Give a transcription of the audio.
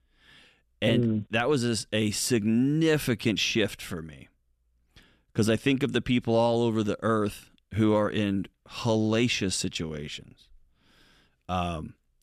And mm. that was a, a significant shift for me because I think of the people all over the earth who are in hellacious situations um,